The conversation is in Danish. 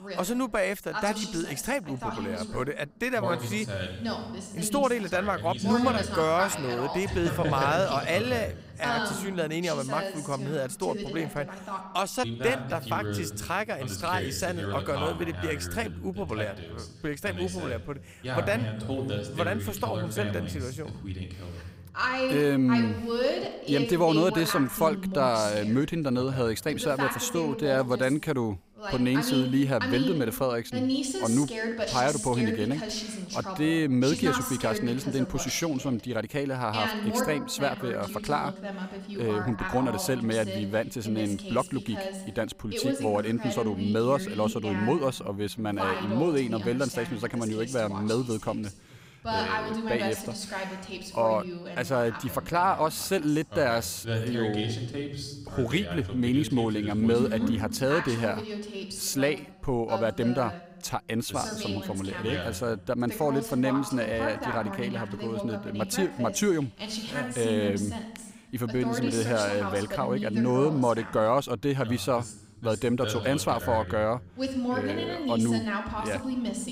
Og så nu bagefter, der er de blevet ekstremt upopulære på det. At det der, man skal sige, en stor del af Danmark råb nu må der gøres noget, det er blevet for meget, og alle er til synligheden enige om, at magtfuldkommenhed er et stort problem for hende. Og så den, der faktisk trækker en streg i sandet og gør noget ved det, bliver ekstremt upopulært, bliver ekstremt upopulært på det. Hvordan, hvordan forstår hun selv den situation? Øhm, jamen, det var jo noget af det, som folk, der mødte hende dernede, havde ekstremt svært ved at forstå. Det er, hvordan kan du på den ene side lige have væltet med Frederiksen, og nu peger du på hende igen. Ikke? Og det medgiver Sofie Carsten Nielsen. Det er en position, som de radikale har haft ekstremt svært ved at forklare hun begrunder det selv med, at vi er vant til sådan en bloklogik i dansk politik, hvor at enten så er du med os, eller så er du imod os, og hvis man er imod en og vælter en statsminister, så kan man jo ikke være medvedkommende bag øh, bagefter. Og altså, de forklarer også selv lidt deres jo horrible meningsmålinger med, at de har taget det her slag på at være dem, der tager ansvar, som hun formulerer det. Ikke? Altså, da man får lidt fornemmelsen af, at de radikale har begået sådan et marty- martyrium. Ja. Øh, i forbindelse med det her øh, valgkrav. Ikke? At noget måtte gøres, og det har vi så været dem, der tog ansvar for at gøre. Øh, og nu, ja,